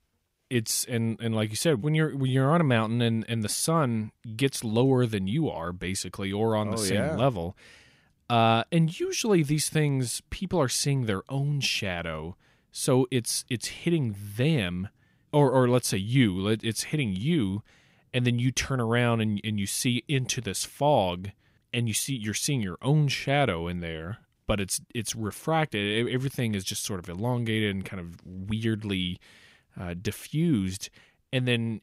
It's and, and like you said, when you're when you're on a mountain and, and the sun gets lower than you are basically, or on oh, the same yeah. level. Uh, and usually these things, people are seeing their own shadow, so it's it's hitting them, or or let's say you, it's hitting you, and then you turn around and and you see into this fog. And you see, you're seeing your own shadow in there, but it's it's refracted. Everything is just sort of elongated and kind of weirdly uh, diffused. And then,